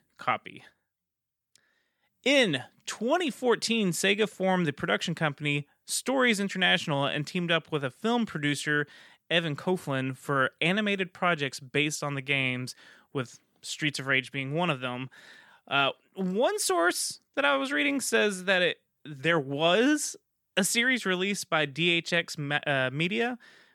copy. In 2014, Sega formed the production company Stories International and teamed up with a film producer Evan Koflin for animated projects based on the games, with Streets of Rage being one of them. Uh one source that I was reading says that it there was a series released by DHX uh, media